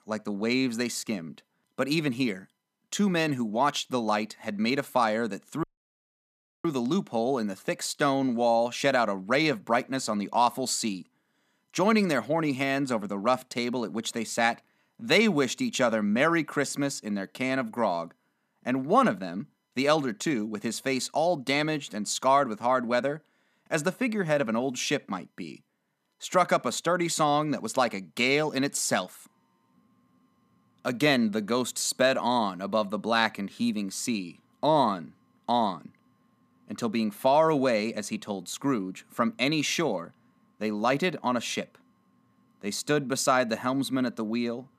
like the waves they skimmed. But even here, two men who watched the light had made a fire that through the loophole in the thick stone wall shed out a ray of brightness on the awful sea. joining their horny hands over the rough table at which they sat, they wished each other merry christmas in their can of grog, and one of them, the elder too, with his face all damaged and scarred with hard weather, as the figurehead of an old ship might be, struck up a sturdy song that was like a gale in itself. Again the ghost sped on above the black and heaving sea on on until being far away as he told Scrooge from any shore they lighted on a ship they stood beside the helmsman at the wheel